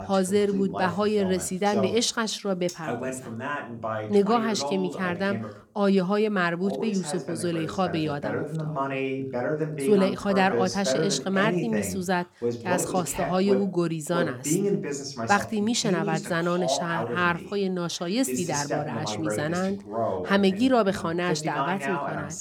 حاضر بود به های رسیدن به عشقش را بپردازد. نگاهش که می کردم آیه های مربوط به یوسف و زلیخا به یادم افتاد. زلیخا در آتش عشق مردی می سوزد که از خواسته های او گریزان است. وقتی می شنود زنان شهر حرف های ناشایستی درباره میزنند می زنند، همگی را به خانهش دعوت می کند